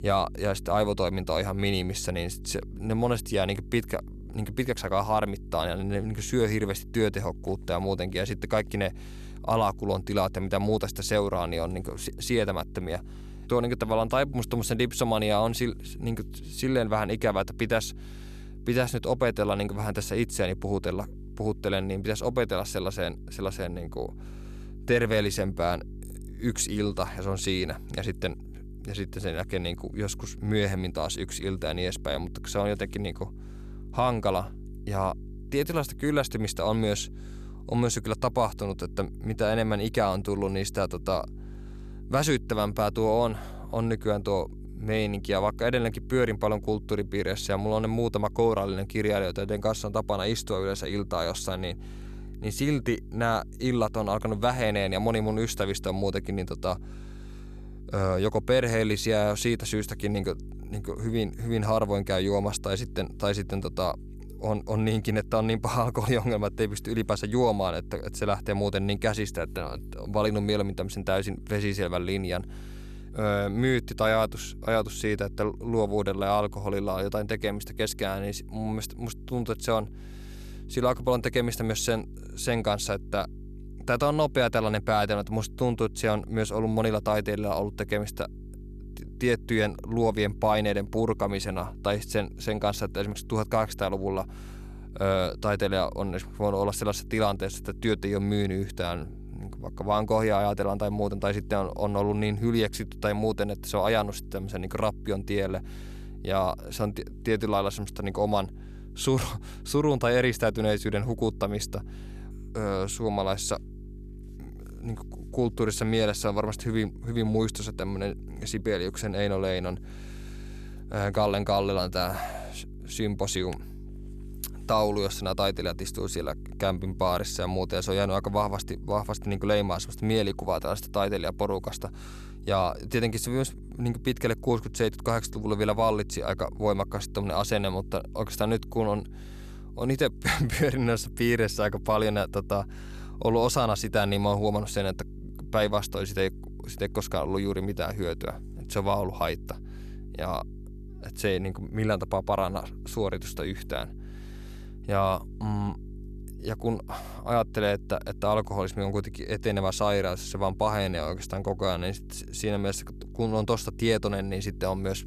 Ja, ja sitten aivotoiminta on ihan minimissä, niin ne monesti jää niinku pitkä, pitkäksi aikaa harmittaa ja ne syö hirveästi työtehokkuutta ja muutenkin. Ja sitten kaikki ne alakulon tilat ja mitä muuta sitä seuraa, niin on sietämättömiä. Tuo tavallaan taipumus dipsomania on silleen vähän ikävää, että pitäisi pitäisi nyt opetella, niin kuin vähän tässä itseäni puhutella, puhuttelen, niin pitäisi opetella sellaiseen, sellaiseen niin terveellisempään yksi ilta, ja se on siinä. Ja sitten, ja sitten sen jälkeen niin joskus myöhemmin taas yksi ilta ja niin edespäin, mutta se on jotenkin niin hankala. Ja tietynlaista kyllästymistä on myös, on myös jo kyllä tapahtunut, että mitä enemmän ikää on tullut, niin sitä tota väsyttävämpää tuo on, on nykyään tuo Meininkiä. vaikka edelleenkin pyörin paljon kulttuuripiirissä ja mulla on ne muutama kourallinen kirjailija, joiden kanssa on tapana istua yleensä iltaa jossain, niin, niin silti nämä illat on alkanut väheneen ja moni mun ystävistä on muutenkin niin tota, joko perheellisiä ja siitä syystäkin niin kuin, niin kuin hyvin, hyvin harvoin käy juomassa tai sitten, tai sitten tota, on, on, niinkin, että on niin paha alkoholiongelma, että ei pysty ylipäänsä juomaan, että, että se lähtee muuten niin käsistä, että on valinnut mieluummin tämmöisen täysin vesiselvän linjan myytti tai ajatus, ajatus siitä, että luovuudella ja alkoholilla on jotain tekemistä keskenään, niin minusta tuntuu, että se on sillä aika paljon tekemistä myös sen, sen kanssa, että tätä on nopea tällainen päätelmä, mutta minusta tuntuu, että se on myös ollut monilla taiteilla ollut tekemistä tiettyjen luovien paineiden purkamisena tai sen, sen kanssa, että esimerkiksi 1800-luvulla Taiteilija on esimerkiksi voinut olla sellaisessa tilanteessa, että työt ei ole myynyt yhtään, niin vaikka vaan kohjaa ajatellaan tai muuten, tai sitten on ollut niin hyljeksitty tai muuten, että se on ajanut sitten tämmöisen niin rappion tielle. Ja se on tietyllä semmoista niin oman surun tai eristäytyneisyyden hukuttamista suomalaisessa niin kulttuurissa mielessä. On varmasti hyvin, hyvin muistossa tämmöinen Sibeliuksen, Eino Leinon, Kallen Kallelan tämä symposium taulu, jossa nämä taiteilijat istuu siellä kämpin ja muuten. Se on jäänyt aika vahvasti, vahvasti niin leimaa sellaista mielikuvaa tällaista taiteilijaporukasta. Ja tietenkin se myös niin pitkälle 60-70-80-luvulla vielä vallitsi aika voimakkaasti asenne, mutta oikeastaan nyt kun on, on itse pyörinyt näissä piirissä aika paljon ja tota, ollut osana sitä, niin mä oon huomannut sen, että päinvastoin siitä ei, sitä koskaan ollut juuri mitään hyötyä. Että se on vaan ollut haitta. Ja että se ei niin millään tapaa paranna suoritusta yhtään. Ja, ja kun ajattelee, että, että alkoholismi on kuitenkin etenevä sairaus, se vaan pahenee oikeastaan koko ajan, niin siinä mielessä kun on tosta tietoinen, niin sitten on myös,